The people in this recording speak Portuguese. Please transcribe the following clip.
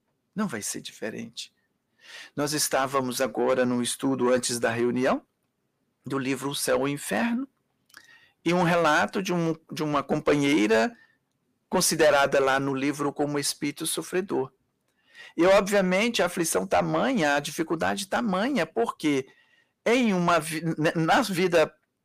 Não vai ser diferente. Nós estávamos agora no estudo, antes da reunião, do livro O Céu e o Inferno. E um relato de, um, de uma companheira considerada lá no livro como espírito sofredor. E, obviamente, a aflição tamanha, a dificuldade tamanha, porque em uma, na vida